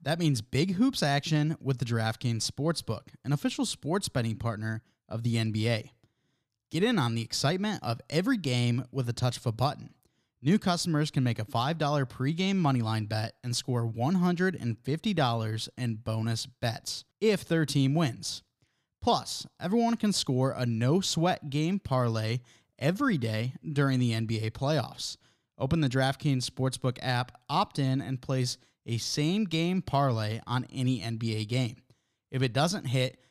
That means big hoops action with the DraftKings Sportsbook, an official sports betting partner of the NBA. Get in on the excitement of every game with a touch of a button. New customers can make a $5 pregame moneyline bet and score $150 in bonus bets if their team wins. Plus, everyone can score a no sweat game parlay every day during the NBA playoffs. Open the DraftKings Sportsbook app, opt in, and place a same game parlay on any NBA game. If it doesn't hit,